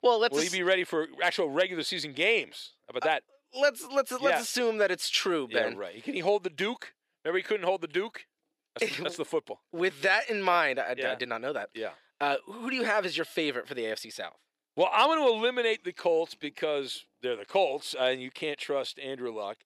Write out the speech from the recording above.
well, let's. Will he be ass- ready for actual regular season games? How about that. Uh, let's let's, yeah. let's assume that it's true. Ben, yeah, right? Can he hold the Duke? Remember, he couldn't hold the Duke. That's, that's the football. With that in mind, I, yeah. I did not know that. Yeah. Uh, who do you have as your favorite for the AFC South? Well, I'm going to eliminate the Colts because they're the Colts uh, and you can't trust Andrew Luck.